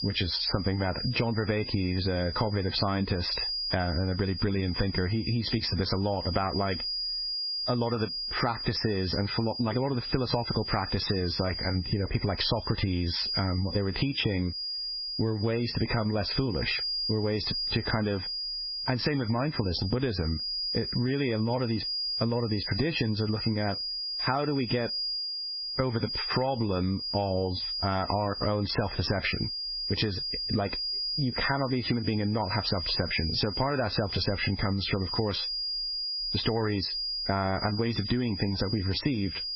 which is something that John Verveke, who's a cognitive scientist and, and a really brilliant thinker, he, he speaks to this a lot about. Like a lot of the practices and philo- like a lot of the philosophical practices, like and you know people like Socrates, um, what they were teaching, were ways to become less foolish. Were ways to, to kind of and same with mindfulness and Buddhism. It, really, a lot of these a lot of these traditions are looking at how do we get. Over the problem of uh, our own self deception, which is like you cannot be a human being and not have self deception. So, part of that self deception comes from, of course, the stories uh, and ways of doing things that we've received,